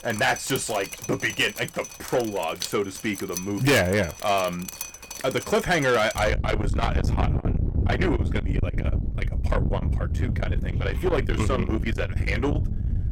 and that's just like the begin like the prologue so to speak of the movie yeah yeah um uh, the cliffhanger I, I i was not as hot on i knew it was going to be like a like a part one part two kind of thing but i feel like there's mm-hmm. some movies that have handled